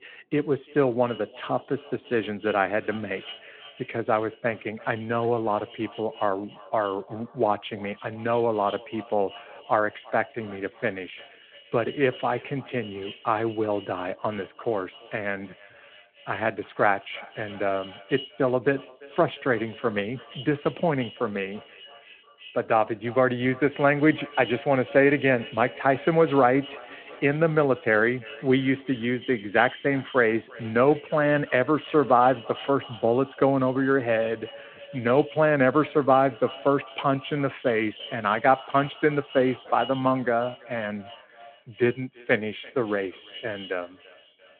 it was still one of the toughest decisions that I had to make because I was thinking, I know a lot of people are are watching me. I know a lot of people are expecting me to finish. But if I continue, I will die on this course. and I had to scratch and um, it's still a bit frustrating for me, disappointing for me. But, David, you've already used this language. I just want to say it again. Mike Tyson was right. In the military, we used to use the exact same phrase no plan ever survives the first bullets going over your head. No plan ever survives the first punch in the face. And I got punched in the face by the manga and didn't finish the race. And, um,